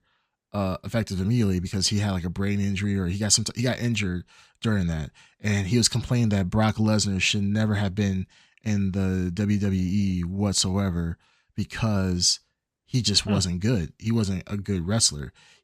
uh, affected immediately because he had like a brain injury or he got some t- he got injured during that and he was complaining that brock lesnar should never have been in the wwe whatsoever because he just wasn't good he wasn't a good wrestler